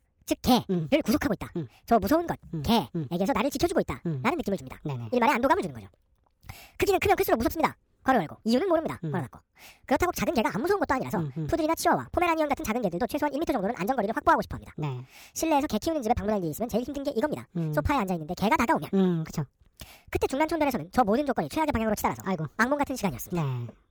즉 개를 음. 구속하고 있다. 음. 저 무서운 것 음. 개에게서 음. 나를 지켜주고 있다라는 음. 느낌을 줍니다. 네네. 일말의 안도감을 주는 거죠. 크기는 크면 클수록 무섭습니다. 괄호 열고 이유는 모릅니다. 음. 괄호 닫고. 그렇다고 작은 개가 안 무서운 것도 아니라서 음, 음. 푸들이나 치와와, 포메라니언 같은 작은 개들도 최소한 1미터 정도는 안전 거리를 확보하고 싶어합니다. 네. 실내에서 개 키우는 집에 방문할 일이 있으면 제일 힘든 게 이겁니다. 음. 소파에 앉아 있는데 개가 다가오면. 음, 그쵸. 그때 중란촌 변에서는 저 모든 조건이 최악의 방향으로 치달아서, 아이고 악몽 같은 시간이었습니다. 네.